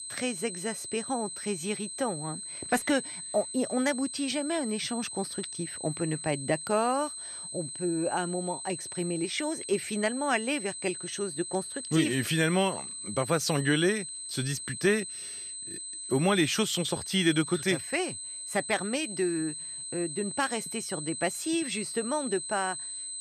très exaspérant, très irritant. Hein. Parce qu'on n'aboutit on jamais à un échange constructif. On peut ne pas être d'accord, on peut à un moment exprimer les choses et finalement aller vers quelque chose de constructif. Oui, et finalement, parfois s'engueuler, se disputer... Au moins, les choses sont sorties des deux côtés. Tout à fait. Ça permet de, euh, de ne pas rester sur des passifs, justement, de pas